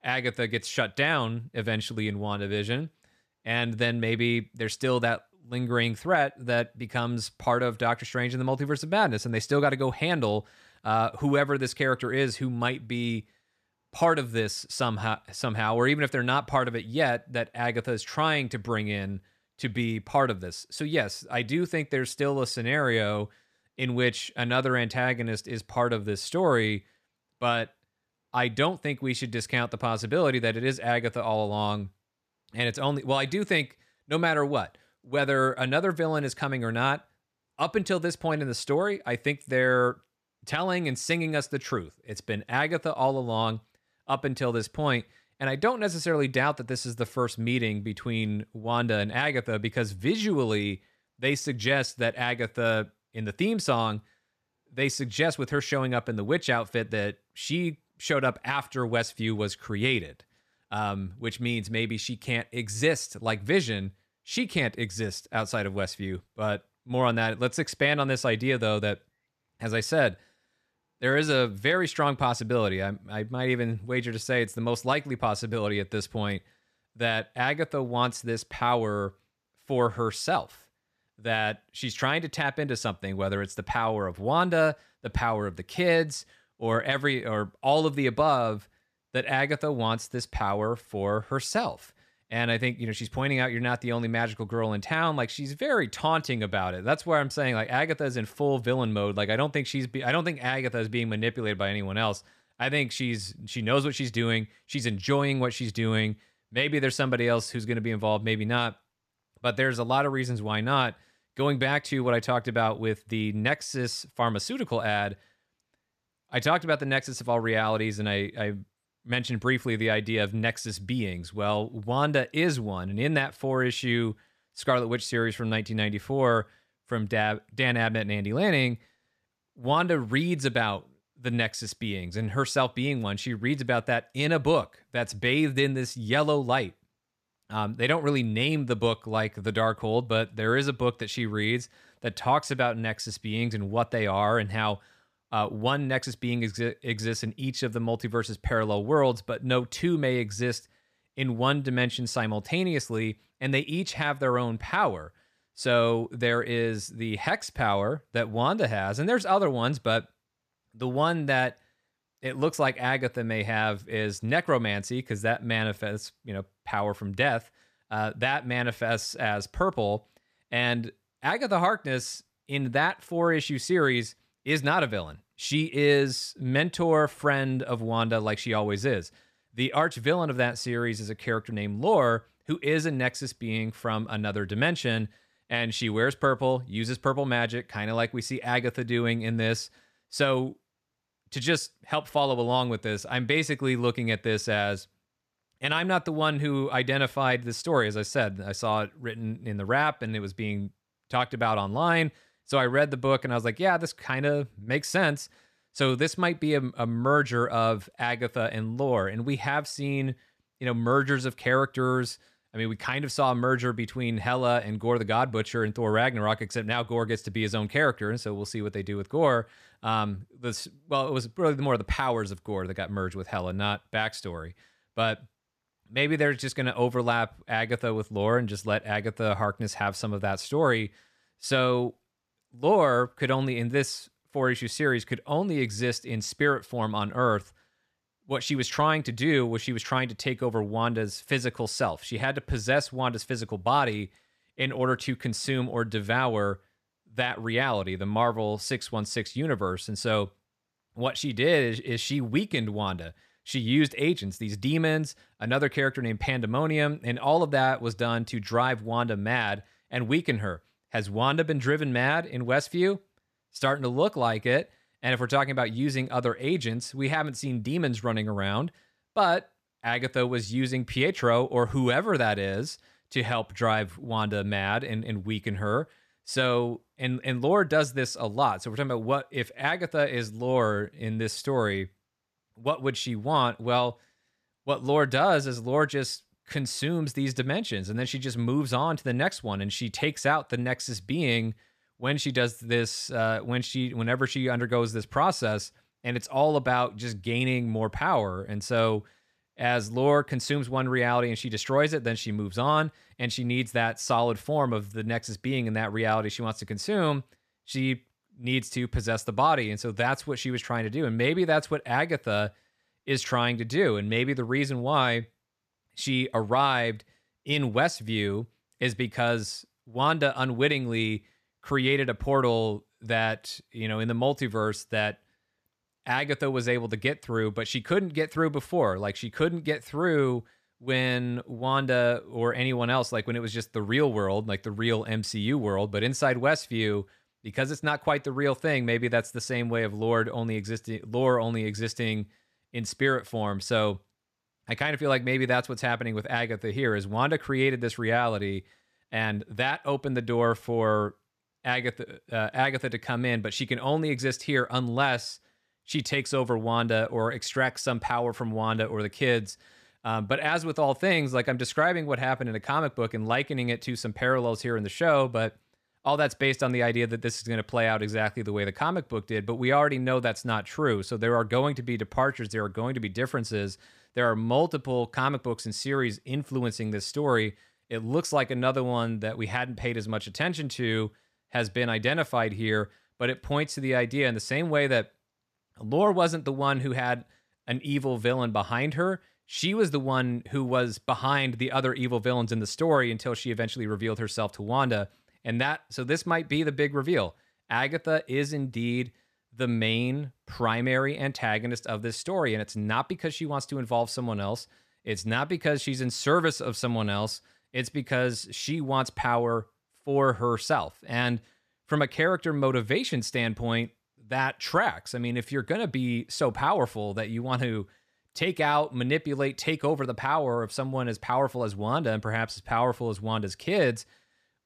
Agatha gets shut down eventually in WandaVision. And then maybe there's still that lingering threat that becomes part of Doctor Strange and the Multiverse of Madness. And they still got to go handle uh, whoever this character is who might be part of this somehow, somehow, or even if they're not part of it yet, that Agatha is trying to bring in to be part of this. So, yes, I do think there's still a scenario in which another antagonist is part of this story, but. I don't think we should discount the possibility that it is Agatha all along. And it's only, well, I do think no matter what, whether another villain is coming or not, up until this point in the story, I think they're telling and singing us the truth. It's been Agatha all along up until this point. And I don't necessarily doubt that this is the first meeting between Wanda and Agatha because visually they suggest that Agatha in the theme song, they suggest with her showing up in the witch outfit that she. Showed up after Westview was created, um, which means maybe she can't exist like Vision. She can't exist outside of Westview. But more on that, let's expand on this idea though that, as I said, there is a very strong possibility. I, I might even wager to say it's the most likely possibility at this point that Agatha wants this power for herself, that she's trying to tap into something, whether it's the power of Wanda, the power of the kids. Or every or all of the above, that Agatha wants this power for herself, and I think you know she's pointing out you're not the only magical girl in town. Like she's very taunting about it. That's why I'm saying like Agatha is in full villain mode. Like I don't think she's be, I don't think Agatha is being manipulated by anyone else. I think she's she knows what she's doing. She's enjoying what she's doing. Maybe there's somebody else who's going to be involved. Maybe not. But there's a lot of reasons why not. Going back to what I talked about with the Nexus Pharmaceutical ad i talked about the nexus of all realities and I, I mentioned briefly the idea of nexus beings well wanda is one and in that four issue scarlet witch series from 1994 from da- dan abnett and andy lanning wanda reads about the nexus beings and herself being one she reads about that in a book that's bathed in this yellow light um, they don't really name the book like the dark hold but there is a book that she reads that talks about nexus beings and what they are and how uh, one Nexus being exi- exists in each of the multiverse's parallel worlds, but no two may exist in one dimension simultaneously, and they each have their own power. So there is the Hex power that Wanda has, and there's other ones, but the one that it looks like Agatha may have is Necromancy, because that manifests, you know, power from death. Uh, that manifests as purple. And Agatha Harkness in that four issue series is not a villain. She is mentor friend of Wanda like she always is. The arch villain of that series is a character named Lore who is a nexus being from another dimension and she wears purple, uses purple magic kind of like we see Agatha doing in this. So to just help follow along with this, I'm basically looking at this as and I'm not the one who identified this story as I said. I saw it written in the rap and it was being talked about online. So I read the book and I was like, "Yeah, this kind of makes sense." So this might be a, a merger of Agatha and Lore, and we have seen, you know, mergers of characters. I mean, we kind of saw a merger between Hela and Gore, the God Butcher, and Thor Ragnarok, except now Gore gets to be his own character, and so we'll see what they do with Gore. Um, this, well, it was really more the powers of Gore that got merged with Hela, not backstory. But maybe they're just going to overlap Agatha with Lore and just let Agatha Harkness have some of that story. So. Lore could only in this 4 issue series could only exist in spirit form on earth what she was trying to do was she was trying to take over Wanda's physical self she had to possess Wanda's physical body in order to consume or devour that reality the marvel 616 universe and so what she did is, is she weakened Wanda she used agents these demons another character named pandemonium and all of that was done to drive Wanda mad and weaken her has wanda been driven mad in westview starting to look like it and if we're talking about using other agents we haven't seen demons running around but agatha was using pietro or whoever that is to help drive wanda mad and, and weaken her so and and lore does this a lot so we're talking about what if agatha is lore in this story what would she want well what lore does is lore just Consumes these dimensions, and then she just moves on to the next one. And she takes out the Nexus being when she does this, uh, when she, whenever she undergoes this process. And it's all about just gaining more power. And so, as Lore consumes one reality and she destroys it, then she moves on. And she needs that solid form of the Nexus being in that reality she wants to consume. She needs to possess the body, and so that's what she was trying to do. And maybe that's what Agatha is trying to do. And maybe the reason why. She arrived in Westview is because Wanda unwittingly created a portal that, you know, in the multiverse that Agatha was able to get through, but she couldn't get through before. Like she couldn't get through when Wanda or anyone else, like when it was just the real world, like the real MCU world. But inside Westview, because it's not quite the real thing, maybe that's the same way of Lord only existing, lore only existing in spirit form. So, i kind of feel like maybe that's what's happening with agatha here is wanda created this reality and that opened the door for agatha, uh, agatha to come in but she can only exist here unless she takes over wanda or extracts some power from wanda or the kids um, but as with all things like i'm describing what happened in a comic book and likening it to some parallels here in the show but all that's based on the idea that this is going to play out exactly the way the comic book did but we already know that's not true so there are going to be departures there are going to be differences there are multiple comic books and series influencing this story. It looks like another one that we hadn't paid as much attention to has been identified here, but it points to the idea in the same way that Lore wasn't the one who had an evil villain behind her. She was the one who was behind the other evil villains in the story until she eventually revealed herself to Wanda. And that, so this might be the big reveal. Agatha is indeed. The main primary antagonist of this story. And it's not because she wants to involve someone else. It's not because she's in service of someone else. It's because she wants power for herself. And from a character motivation standpoint, that tracks. I mean, if you're going to be so powerful that you want to take out, manipulate, take over the power of someone as powerful as Wanda and perhaps as powerful as Wanda's kids,